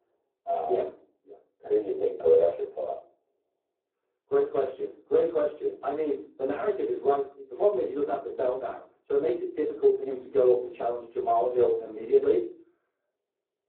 Um, yeah, yeah. Who do you think Pereira should fight? Great question. Great question. I mean, the narrative is right. The problem is he doesn't have the belt now, so it makes it difficult for him to go up and challenge Jamal Hill immediately.